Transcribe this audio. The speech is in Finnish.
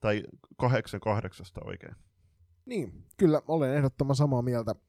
tai kahdeksan oikein. Niin, kyllä olen ehdottoman samaa mieltä.